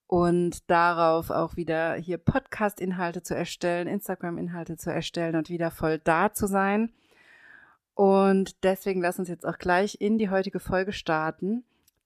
und darauf auch wieder hier Podcast-Inhalte zu erstellen, Instagram-Inhalte zu erstellen und wieder voll da zu sein. Und deswegen lass uns jetzt auch gleich in die heutige Folge starten.